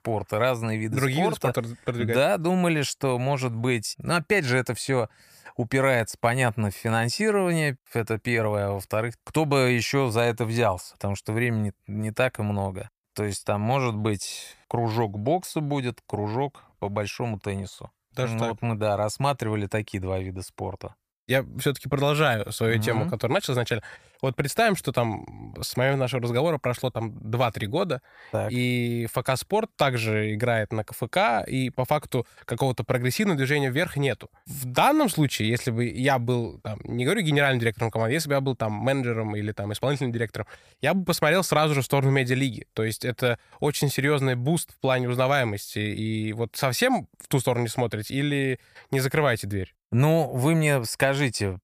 разные виды Другие спорта, продвигают. да, думали, что может быть. Но ну, опять же, это все упирается, понятно, в финансирование. Это первое, а во-вторых, кто бы еще за это взялся, потому что времени не так и много. То есть, там может быть кружок бокса будет, кружок по большому теннису. Даже ну, так. вот мы да, рассматривали такие два вида спорта. Я все-таки продолжаю свою угу. тему, которую начал изначально. Вот представим, что там с моим нашего разговора прошло там 2-3 года, так. и ФК Спорт также играет на КФК, и по факту какого-то прогрессивного движения вверх нету. В данном случае, если бы я был, там, не говорю генеральным директором команды, если бы я был там менеджером или там, исполнительным директором, я бы посмотрел сразу же в сторону медиалиги. То есть это очень серьезный буст в плане узнаваемости. И вот совсем в ту сторону не смотрите, или не закрывайте дверь? Ну, вы мне скажите,